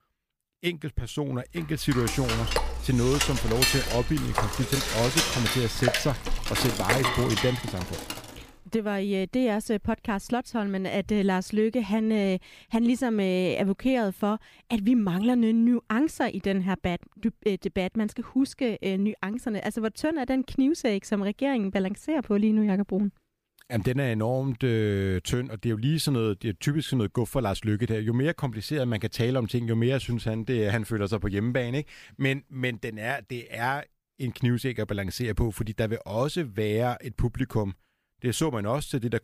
enkelt personer, enkelt situationer til noget, som får lov til at opbilde en konflikt, som også kommer til at sætte sig og sætte veje i spor i det danske samfund. Det var i DR's podcast Slottholm, at Lars Løkke, han, han ligesom advokerede for, at vi mangler nogle nuancer i den her bad, debat. Man skal huske uh, nuancerne. Altså, hvor tynd er den knivsæk, som regeringen balancerer på lige nu, Jakob Jamen, den er enormt øh, tynd, og det er jo lige sådan noget, det er typisk sådan noget guf for Lars Lykke der. Jo mere kompliceret man kan tale om ting, jo mere synes han, det er, han føler sig på hjemmebane, ikke? Men, men, den er, det er en knivsæk at balancere på, fordi der vil også være et publikum, det så man også til det der